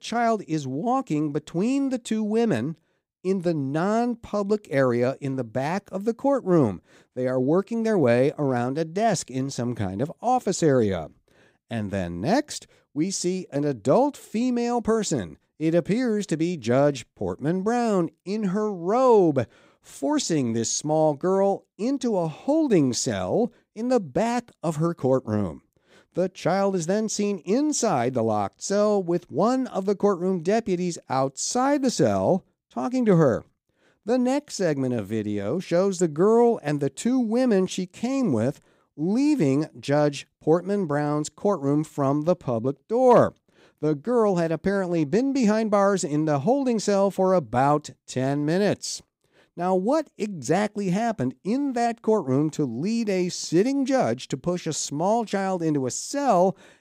child is walking between the two women in the non public area in the back of the courtroom. They are working their way around a desk in some kind of office area. And then next, we see an adult female person. It appears to be Judge Portman Brown in her robe, forcing this small girl into a holding cell in the back of her courtroom. The child is then seen inside the locked cell with one of the courtroom deputies outside the cell talking to her. The next segment of video shows the girl and the two women she came with leaving Judge Portman Brown's courtroom from the public door. The girl had apparently been behind bars in the holding cell for about 10 minutes. Now, what exactly happened in that courtroom to lead a sitting judge to push a small child into a cell